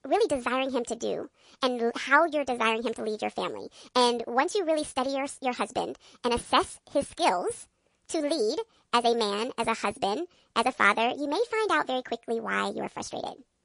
really desiring him to do. And how you're desiring him to lead your family. And once you really study your, your husband and assess his skills to lead as a man, as a husband, as a father, you may find out very quickly why you are frustrated.